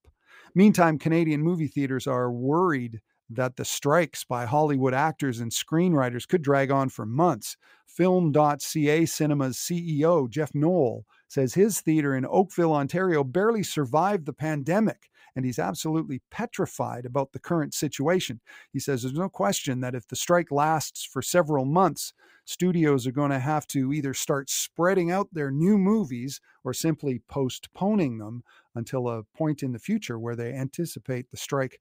Meantime, Canadian movie theaters are worried. That the strikes by Hollywood actors and screenwriters could drag on for months. Film.ca Cinema's CEO, Jeff Knoll, says his theater in Oakville, Ontario, barely survived the pandemic and he's absolutely petrified about the current situation he says there's no question that if the strike lasts for several months studios are going to have to either start spreading out their new movies or simply postponing them until a point in the future where they anticipate the strike